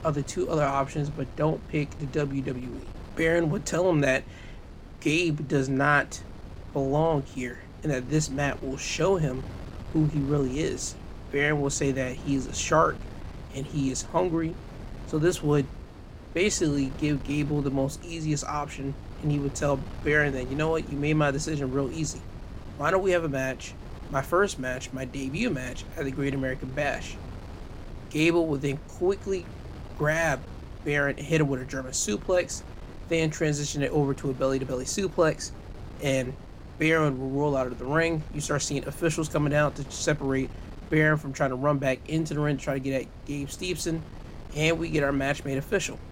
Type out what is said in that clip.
of the two other options but don't pick the WWE. Baron would tell him that Gabe does not belong here and that this map will show him who he really is. Baron will say that he is a shark and he is hungry. So, this would basically give Gable the most easiest option and he would tell Baron that, you know what, you made my decision real easy. Why don't we have a match, my first match, my debut match at the Great American Bash? Gable would then quickly grab Baron and hit him with a German suplex, then transition it over to a belly to belly suplex and Baron will roll out of the ring. You start seeing officials coming out to separate Barron from trying to run back into the ring to try to get at Gabe Steveson, And we get our match made official